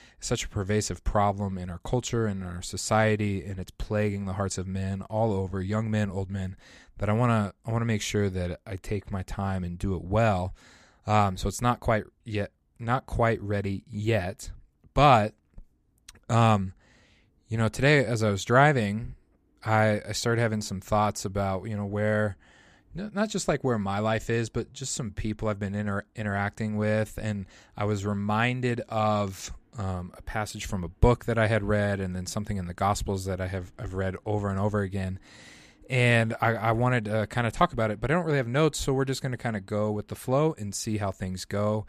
such a pervasive problem in our culture and in our society, and it's plaguing the hearts of men all over, young men, old men. That I wanna, I wanna make sure that I take my time and do it well. Um, so it's not quite yet, not quite ready yet, but. Um, you know, today as I was driving, I, I started having some thoughts about you know where, not just like where my life is, but just some people I've been inter- interacting with, and I was reminded of um, a passage from a book that I had read, and then something in the Gospels that I have I've read over and over again, and I, I wanted to kind of talk about it, but I don't really have notes, so we're just gonna kind of go with the flow and see how things go.